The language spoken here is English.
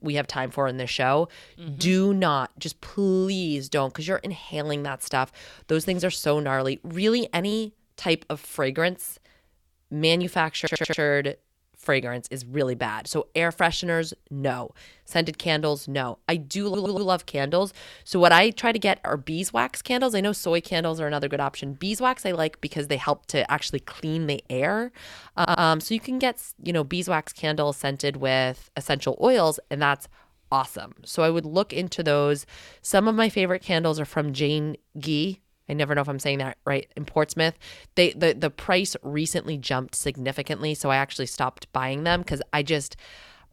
We have time for in this show. Mm-hmm. Do not, just please don't, because you're inhaling that stuff. Those things are so gnarly. Really, any type of fragrance manufactured fragrance is really bad so air fresheners no scented candles no I do love candles so what I try to get are beeswax candles I know soy candles are another good option beeswax I like because they help to actually clean the air um, so you can get you know beeswax candles scented with essential oils and that's awesome so I would look into those some of my favorite candles are from Jane Guy. I never know if I'm saying that right. In Portsmouth, they the, the price recently jumped significantly, so I actually stopped buying them because I just